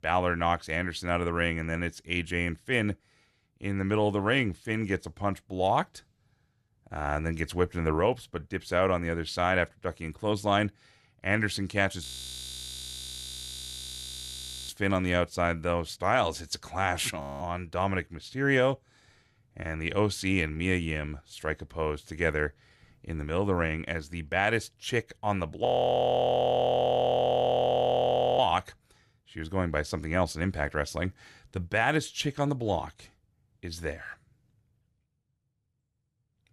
Balor knocks Anderson out of the ring, and then it's AJ and Finn in the middle of the ring. Finn gets a punch blocked, uh, and then gets whipped into the ropes, but dips out on the other side after ducking a clothesline. Anderson catches Finn on the outside though. Styles hits a clash on Dominic Mysterio. And the OC and Mia Yim strike a pose together in the middle of the ring as the baddest chick on the block. She was going by something else in Impact Wrestling. The baddest chick on the block is there.